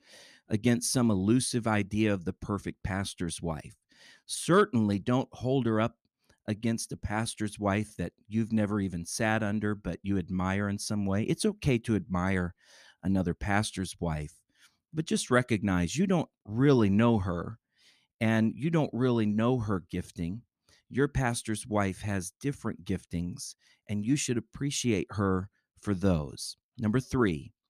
against some elusive idea of the perfect pastor's wife. Certainly, don't hold her up against a pastor's wife that you've never even sat under, but you admire in some way. It's okay to admire another pastor's wife, but just recognize you don't really know her and you don't really know her gifting. Your pastor's wife has different giftings, and you should appreciate her for those. Number three,